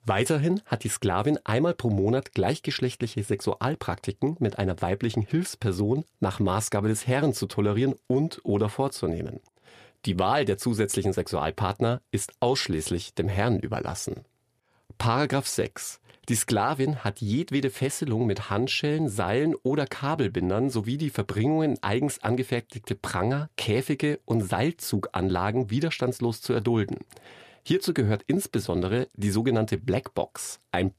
Weiterhin hat die Sklavin einmal pro Monat gleichgeschlechtliche Sexualpraktiken mit einer weiblichen Hilfsperson nach Maßgabe des Herrn zu tolerieren und oder vorzunehmen. Die Wahl der zusätzlichen Sexualpartner ist ausschließlich dem Herrn überlassen. Paragraph 6 die Sklavin hat jedwede Fesselung mit Handschellen, Seilen oder Kabelbindern sowie die Verbringungen eigens angefertigte Pranger, Käfige und Seilzuganlagen widerstandslos zu erdulden. Hierzu gehört insbesondere die sogenannte Blackbox, ein